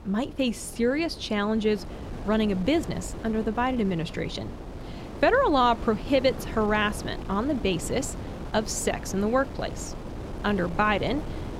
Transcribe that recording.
might face serious challenges running a business under the Biden administration. Federal law prohibits harassment on the basis of sex in the workplace under biden